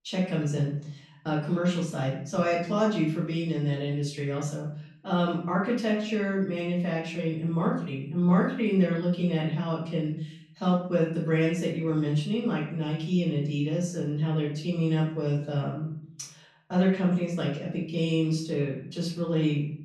check comes in. Uh, commercial side. So I applaud you for being in that industry. Also, um, architecture, manufacturing, and marketing. And marketing—they're looking at how it can help with the brands that you were mentioning, like Nike and Adidas, and how they're teaming up with um, other companies like Epic Games to just really